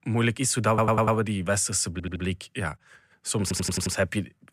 moeilijk is, zodat we die westerse blik, ja, soms heb je